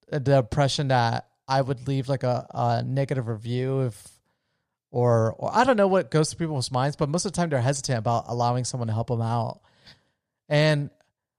the impression that i would leave like a, a negative review if or, or i don't know what goes to people's minds but most of the time they're hesitant about allowing someone to help them out and